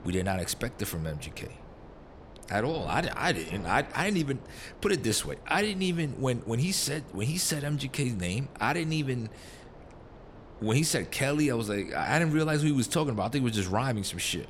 We did not expect it from MGK at all. I d I didn't. I I didn't even put it this way. I didn't even when when he said when he said MGK's name, I didn't even when he said Kelly, I was like I didn't realize who he was talking about. I think he was just rhyming some